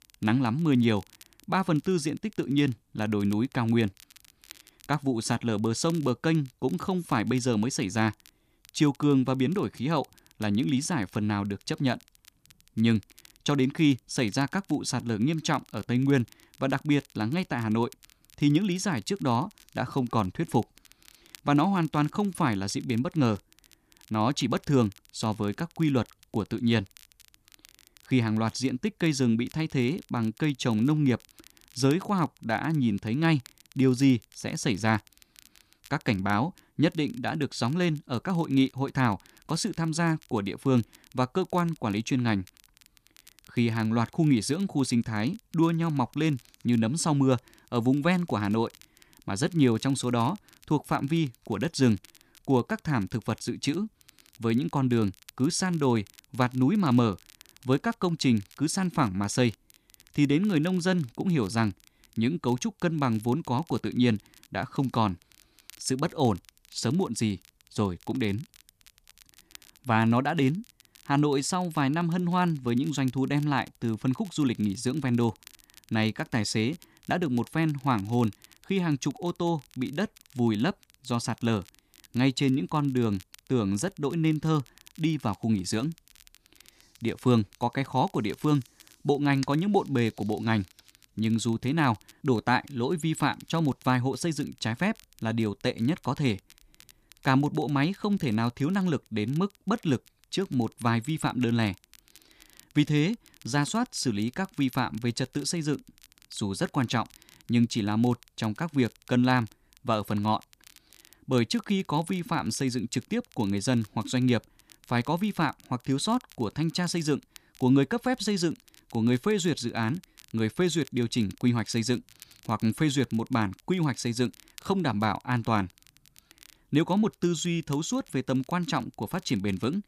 nắng lắm mưa nhiều, 3 phần tư diện tích tự nhiên là đồi núi cao nguyên. Các vụ sạt lở bờ sông, bờ kênh cũng không phải bây giờ mới xảy ra. Chiều cường và biến đổi khí hậu là những lý giải phần nào được chấp nhận. Nhưng, cho đến khi xảy ra các vụ sạt lở nghiêm trọng ở Tây Nguyên và đặc biệt là ngay tại Hà Nội, thì những lý giải trước đó đã không còn thuyết phục. Và nó hoàn toàn không phải là diễn biến bất ngờ. Nó chỉ bất thường so với các quy luật của tự nhiên. Khi hàng loạt diện tích cây rừng bị thay thế bằng cây trồng nông nghiệp, giới khoa học đã nhìn thấy ngay điều gì sẽ xảy ra. Các cảnh báo nhất định đã được sóng lên ở các hội nghị hội thảo có sự tham gia của địa phương và cơ quan quản lý chuyên ngành. Khi hàng loạt khu nghỉ dưỡng khu sinh thái đua nhau mọc lên như nấm sau mưa ở vùng ven của Hà Nội mà rất nhiều trong số đó thuộc phạm vi của đất rừng, của các thảm thực vật dự trữ với những con đường cứ san đồi, vạt núi mà mở, với các công trình cứ san phẳng mà xây thì đến người nông dân cũng hiểu rằng những cấu trúc cân bằng vốn có của tự nhiên đã không còn. Sự bất ổn sớm muộn gì rồi cũng đến. Và nó đã đến. Hà Nội sau vài năm hân hoan với những doanh thu đem lại từ phân khúc du lịch nghỉ dưỡng ven đô. Nay các tài xế đã được một phen hoảng hồn khi hàng chục ô tô bị đất vùi lấp do sạt lở ngay trên những con đường tưởng rất đỗi nên thơ đi vào khu nghỉ dưỡng. Địa phương có cái khó của địa phương, bộ ngành có những bộ bề của bộ ngành. Nhưng dù thế nào, đổ tại lỗi vi phạm cho một vài hộ xây dựng trái phép là điều tệ nhất có thể. cả một bộ máy không thể nào thiếu năng lực đến mức bất lực trước một vài vi phạm đơn lẻ. Vì thế, ra soát xử lý các vi phạm về trật tự xây dựng dù rất quan trọng nhưng chỉ là một trong các việc cần làm và ở phần ngọn. Bởi trước khi có vi phạm xây dựng trực tiếp của người dân hoặc doanh nghiệp, phải có vi phạm hoặc thiếu sót của thanh tra xây dựng, của người cấp phép xây dựng, của người phê duyệt dự án, người phê duyệt điều chỉnh quy hoạch xây dựng hoặc phê duyệt một bản quy hoạch xây dựng không đảm bảo an toàn. Nếu có một tư duy thấu suốt về tầm quan trọng của phát triển bền vững